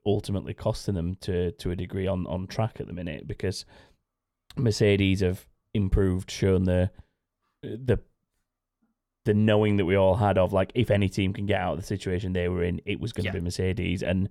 ultimately costing them to to a degree on on track at the minute. Because Mercedes have improved, shown the the. The knowing that we all had of, like, if any team can get out of the situation they were in, it was going yeah. to be Mercedes, and